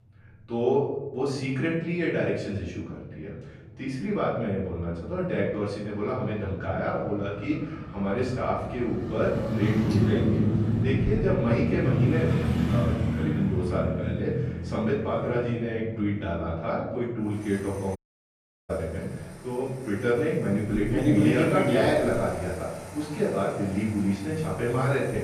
तो वो सीक्रेटली ये डायरेक्शंस इशू करती है तीसरी बात मैं ये बोलना चाहता हूँ डैग डॉर्सी ने बोला हमें धमकाया और बोला कि हमारे स्टाफ के ऊपर रेड किए जाएंगे देखिए जब मई के महीने में आ, करीबन दो साल पहले संबित पात्रा जी ने एक ट्वीट डाला था कोई टूल किट और कांग्रेस बारे में तो ट्विटर ने एक मैनुपलेटिक मैनुपलेटिक मीडिया का मीडिया टैग लगा दिया था उसके बाद दिल्ली पुलिस ने छापे मारे थे